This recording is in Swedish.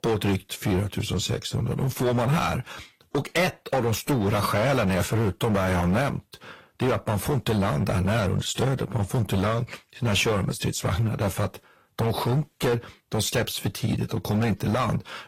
tryckt 4600, de får man här. Och ett av de stora skälen är, förutom det här jag har nämnt, det är att man får inte land där när här närunderstödet. Man får inte land sina här stridsvagnar därför att de sjunker, de släpps för tidigt och kommer inte land